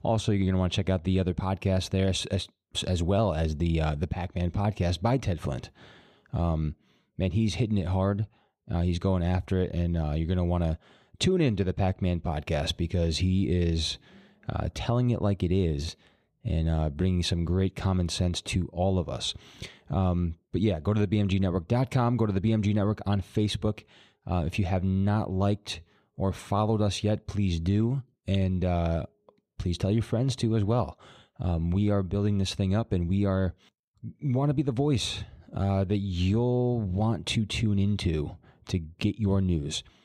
Also, you're going to want to check out the other podcast there, as, as, as well as the uh, the Pac Man podcast by Ted Flint. Um, man, he's hitting it hard. Uh, he's going after it, and uh, you're going to want to tune in to the Pac Man podcast because he is. Uh, telling it like it is and uh, bringing some great common sense to all of us um, but yeah go to the bmg network.com go to the bmg network on facebook uh, if you have not liked or followed us yet please do and uh, please tell your friends too as well um, we are building this thing up and we are want to be the voice uh, that you'll want to tune into to get your news